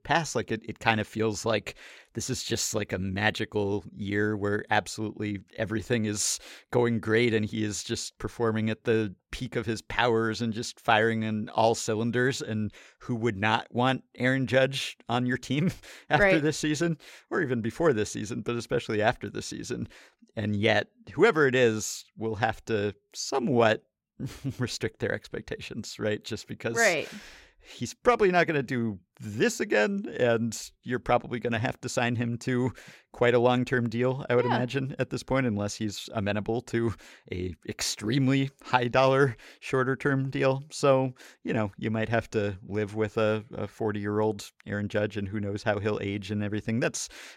past, like it, it kind of feels like this is just like a magical year where absolutely everything is going great and he is just performing at the peak of his powers and just firing in all cylinders. And who would not want Aaron Judge on your team after right. this season? Or even before this season, but especially after the season. And yet whoever it is will have to somewhat Restrict their expectations, right? Just because. Right. He's probably not gonna do this again, and you're probably gonna have to sign him to quite a long term deal, I would yeah. imagine, at this point, unless he's amenable to a extremely high dollar shorter term deal. So, you know, you might have to live with a forty year old Aaron Judge and who knows how he'll age and everything. That's